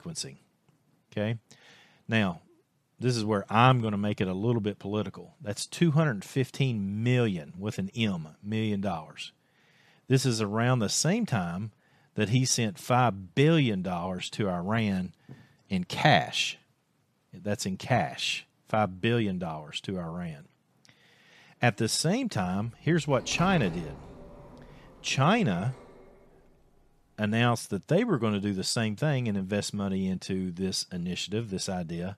Okay. Now, this is where I'm going to make it a little bit political. That's 215 million with an M million dollars. This is around the same time that he sent five billion dollars to Iran in cash. That's in cash. Five billion dollars to Iran at the same time here's what china did china announced that they were going to do the same thing and invest money into this initiative this idea